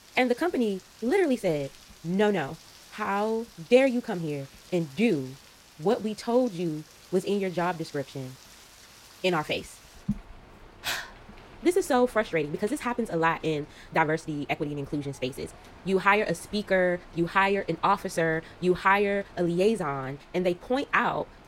And the company literally said, No, no. How dare you come here and do what we told you was in your job description in our face? this is so frustrating because this happens a lot in diversity, equity, and inclusion spaces. You hire a speaker, you hire an officer, you hire a liaison, and they point out